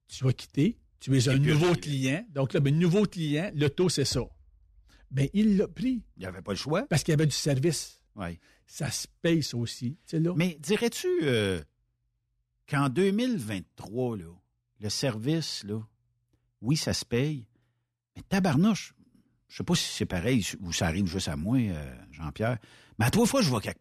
Tu vas quitter. Tu es un nouveau utilisé. client. Donc là, un ben, nouveau client, le taux, c'est ça. Bien, il l'a pris. Il n'avait pas le choix. Parce qu'il y avait du service. Oui. Ça se paye, ça aussi. Tu là. Mais dirais-tu. Euh... Qu'en 2023, là, le service, là, oui, ça se paye. Mais Tabarnache, je ne sais pas si c'est pareil ou ça arrive juste à moi, euh, Jean-Pierre. Mais à trois fois, je vois